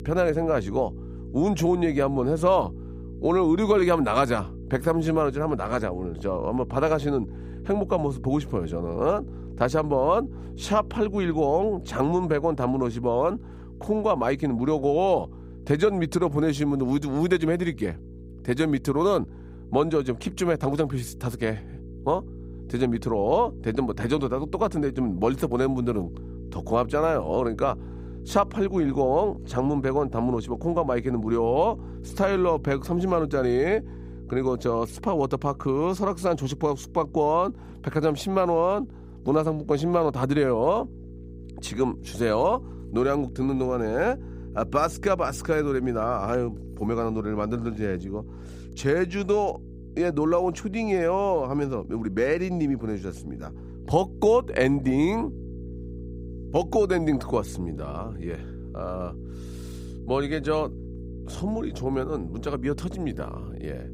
편하게 생각하시고, 운 좋은 얘기 한번 해서, 오늘 의류관리기 한번 나가자. 1 3 0만원짜리한번 나가자. 오늘, 저, 한번 받아가시는, 행복한 모습 보고 싶어요. 저는 다시 한번 샵 #8910 장문 100원, 단문 50원, 콩과 마이키는 무료고 대전 밑으로 보내주신 분들 우대 좀 해드릴게. 대전 밑으로는 먼저 좀킵좀 좀 해. 당구장 표시 5개. 어? 대전 밑으로, 대전 뭐 대전도 다 똑같은데 좀 멀리서 보내는 분들은 더 고맙잖아요. 그러니까 샵 #8910 장문 100원, 단문 50원, 콩과 마이키는 무료. 스타일러 130만 원짜리. 그리고, 저, 스파 워터파크, 설악산 조식법 숙박권, 백화점 10만원, 문화상품권 10만원 다 드려요. 지금 주세요. 노래 한곡 듣는 동안에, 아, 바스카 바스카의 노래입니다. 아유, 봄에 관한 노래를 만들어드 해야지, 이거. 제주도의 놀라운 초딩이에요. 하면서, 우리 메리님이 보내주셨습니다. 벚꽃 엔딩. 벚꽃 엔딩 듣고 왔습니다. 예. 아 뭐, 이게 저, 선물이 좋으면은 문자가 미어 터집니다. 예.